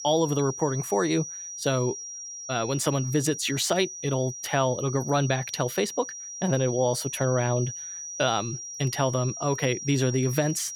all of the reporting for you. So. Uh, when someone visits your site, it'll tell it'll go run back tell Facebook, and then it will also turn around, um, and tell them, okay, these are the events